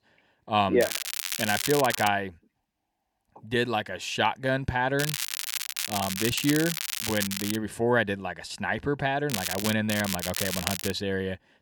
Um yeah. and I feel like I did like a shotgun pattern um, this year when the year before I did like a sniper pattern. Like I went in there, I'm like, okay, I'm gonna hunt this area.